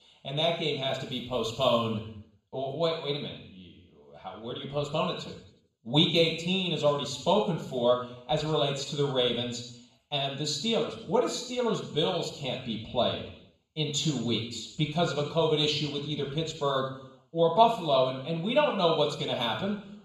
and that game has to be postponed, w- wait, wait a minute. You, how, where do you postpone it to? Week 18 is already spoken for as it relates to the Ravens and the Steelers. What if Steelers Bills can't be played in two weeks because of a COVID issue with either Pittsburgh or Buffalo? And and we don't know what's going to happen